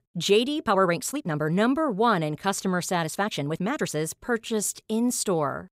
JD Power ranks Sleep Number number 1 in customer satisfaction with mattresses purchased in-store.